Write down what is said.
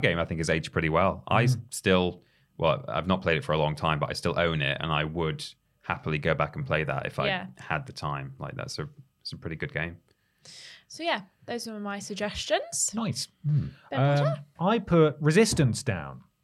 game, I think, has aged pretty well. Mm. I still, well, I've not played it for a long time, but I still own it. And I would happily go back and play that if yeah. I had the time. Like, that's a, it's a pretty good game. So, yeah. Those were my suggestions. Nice. Mm. Um, I put Resistance down.